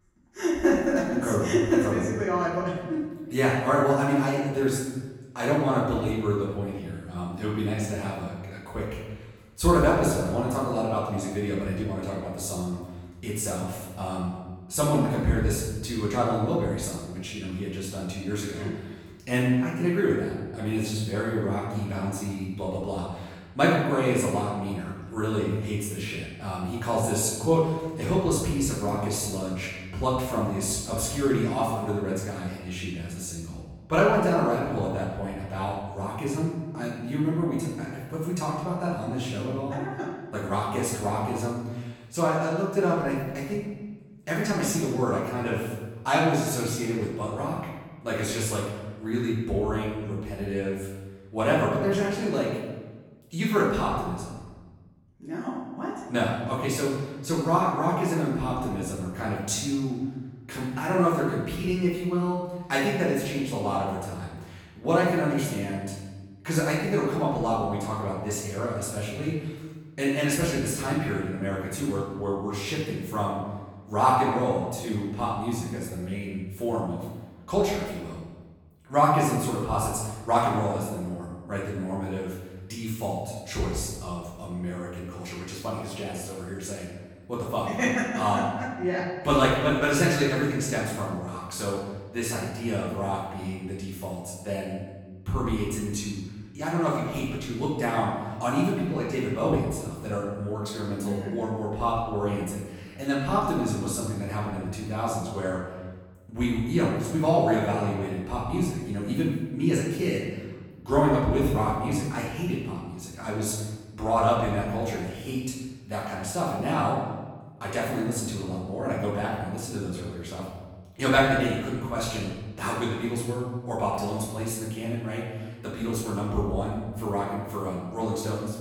incredible. That's incredible. Basically all I put Yeah. All right. Well, I mean, I there's, I don't want to belabor the point here. Um, it would be nice to have a, a quick sort of episode. I want to talk a lot about the music video, but I do want to talk about the song itself. Um, someone compared this to a traveling Wilbury song, which you know he had just done two years ago, mm. and I can agree with that. I mean, it's just very rocky, bouncy, blah blah blah. Michael Gray is a lot meaner. Really hates this shit. Um, he calls this quote a hopeless piece of raucous sludge. Plucked from the obscurity off Under the Red Sky and issued as a single. But I went down a rabbit hole at that point about rockism. Do you remember? we t- Have we talked about that on this show at all? I don't know. Like rockist, rockism. So I, I looked it up and I, I think every time I see the word, I kind of, I always associate it with butt rock. Like it's just like really boring, repetitive, whatever. But there's actually like, you've heard of Poptimism. No, what? No. Okay, so so rock, rockism and poptimism are kind of two com- I don't know if they're competing if you will. I think that it's changed a lot over time. What I can understand cuz I think it'll come up a lot when we talk about this era especially and and especially this time period in America too where where we're shifting from rock and roll to pop music as the main form of culture if you will rockism sort of posits rock and roll as the norm, right? the normative default choice of american culture, which is funny cuz jazz is over here saying, what the fuck? um, yeah. But like but but essentially everything stems from rock. So this idea of rock being the default then permeates into I don't know if you hate but you look down on even people like David Bowie and stuff that are more experimental mm. or more pop oriented. And then poptimism was something that happened in the 2000s where we you know we've all reevaluated pop music you know even me as a kid growing up with rock music i hated pop music i was brought up in that culture to hate that kind of stuff and now i definitely listen to it a lot more and i go back and i listen to those earlier stuff you know back in the day you couldn't question how good the Beatles were, or Bob Dylan's place in the canon, right? The Beatles were number one for Rocket for um, Rolling Stones'